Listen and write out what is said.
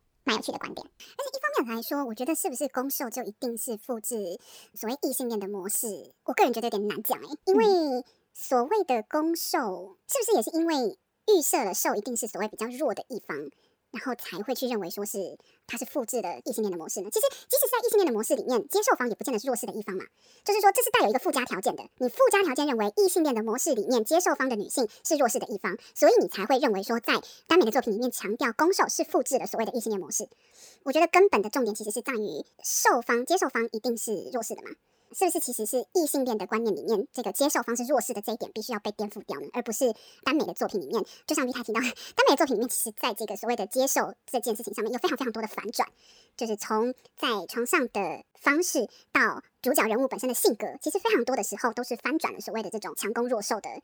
蛮有趣的观点，而且一方面来说，我觉得是不是攻受就一定是复制所谓异性恋的模式，我个人觉得有点难讲哎、欸，因为所谓的攻受，是不是也是因为预设了受一定是所谓比较弱的一方，然后才会去认为说是。它是复制的异性恋的模式呢？其实，即使是在异性恋的模式里面，接受方也不见得是弱势的一方嘛。就是说，这是带有一个附加条件的。你附加条件认为异性恋的模式里面接受方的女性是弱势的一方，所以你才会认为说，在耽美的作品里面强调攻受是复制的所谓的异性恋模式。我觉得根本的重点其实是在于受方、接受方一定是弱势的嘛？是不是？其实是异性恋的观念里面，这个接受方是弱势的这一点必须要被颠覆掉呢？而不是耽美的作品里面，就像 Vita 提到，耽美的作品里面，其实在这个所谓的接受这件事情上面，有非常非常多的反转，就是从在床上的方式到。主角人物本身的性格，其实非常多的时候都是翻转了所谓的这种强攻弱受的